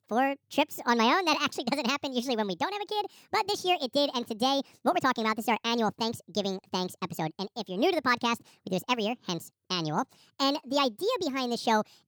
four trips on my own. That actually doesn't happen usually when we don't have a kid, but this year it did. And today, what we're talking about this is our annual Thanksgiving Thanks episode. And if you're new to the podcast, we do this every year, hence annual. And the idea behind this show